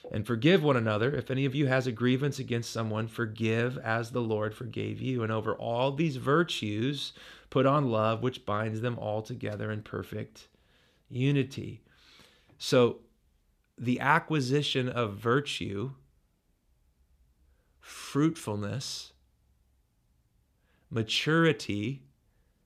And forgive one another. If any of you has a grievance against someone, forgive as the Lord forgave you. And over all these virtues, put on love, which binds them all together in perfect unity. So the acquisition of virtue, fruitfulness, maturity,